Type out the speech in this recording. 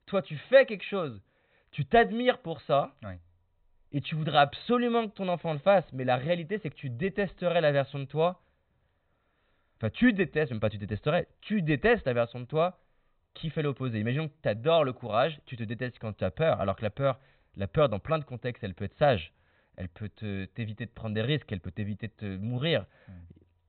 toi tu fais quelque chose, tu t'admires pour ça, oui. et tu voudrais absolument que ton enfant le fasse, mais la réalité c'est que tu détesterais la version de toi, enfin tu détestes, même pas tu détesterais, tu détestes la version de toi qui fait l'opposé. Imaginons que tu adores le courage, tu te détestes quand tu as peur, alors que la peur, la peur dans plein de contextes elle peut être sage. Elle peut te, t'éviter de prendre des risques, elle peut t'éviter de te mourir.